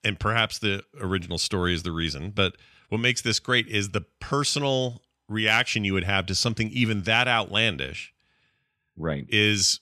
and perhaps the original story is the reason, but what makes this great is the personal reaction you would have to something even that outlandish, right? Is